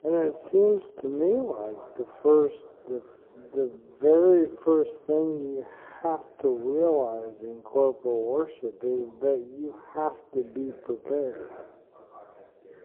And it seems to me like the first the, the very first thing you have to realize in corporate worship is that you have to be prepared.